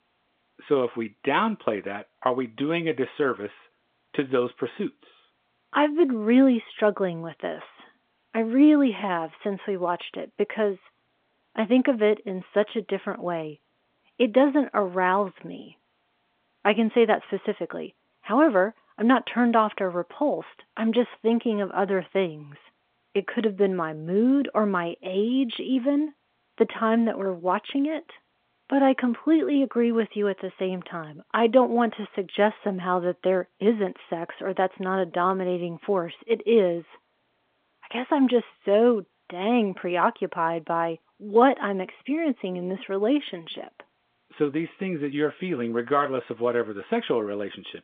So if we downplay that, are we doing a disservice to those pursuits? I've been really struggling with this. I really have since we watched it because. I think of it in such a different way. It doesn't arouse me. I can say that specifically. However, I'm not turned off or repulsed. I'm just thinking of other things. It could have been my mood or my age, even the time that we're watching it. But I completely agree with you at the same time. I don't want to suggest somehow that there isn't sex or that's not a dominating force. It is. I guess I'm just so dang preoccupied by. What I'm experiencing in this relationship. So, these things that you're feeling, regardless of whatever the sexual